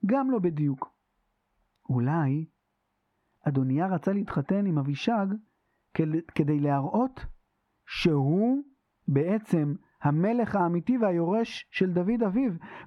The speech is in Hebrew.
גם לא בדיוק. אולי... אדוניה רצה להתחתן עם אבישג כדי להראות שהוא בעצם המלך האמיתי והיורש של דוד אביו,